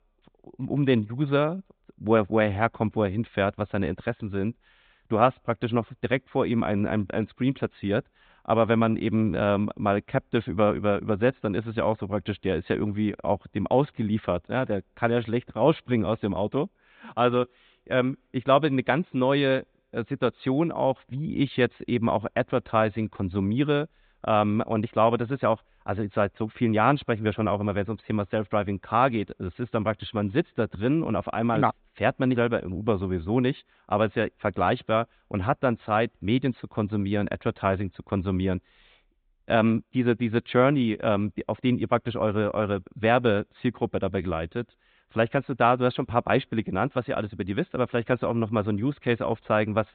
um den User, wo er, wo er herkommt, wo er hinfährt, was seine Interessen sind, Du hast praktisch noch direkt vor ihm ein, ein, ein Screen platziert. Aber wenn man eben ähm, mal Captive über, über, übersetzt, dann ist es ja auch so praktisch, der ist ja irgendwie auch dem ausgeliefert. Ja? Der kann ja schlecht rausspringen aus dem Auto. Also ähm, ich glaube, eine ganz neue Situation auch, wie ich jetzt eben auch Advertising konsumiere. Und ich glaube, das ist ja auch, also seit so vielen Jahren sprechen wir schon auch immer, wenn es ums Thema Self-Driving-Car geht, es ist dann praktisch, man sitzt da drin und auf einmal ja. fährt man nicht selber im Uber sowieso nicht, aber es ist ja vergleichbar und hat dann Zeit, Medien zu konsumieren, Advertising zu konsumieren. Ähm, diese diese Journey, ähm, die, auf denen ihr praktisch eure eure Werbezielgruppe da begleitet. Vielleicht kannst du da, du hast schon ein paar Beispiele genannt, was ihr alles über die wisst, aber vielleicht kannst du auch noch mal so einen Use Case aufzeigen, was